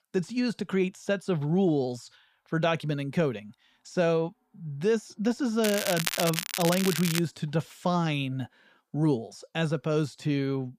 that's used to create sets of rules for document encoding. So. This this is a, a, a language we use to define rules as opposed to, you